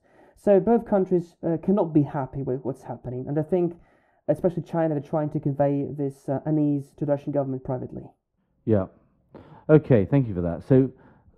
So, both countries uh, cannot be happy with what's happening. And I think, especially China, they're trying to convey this uh, unease to the Russian government privately. Yeah. Okay. Thank you for that. So,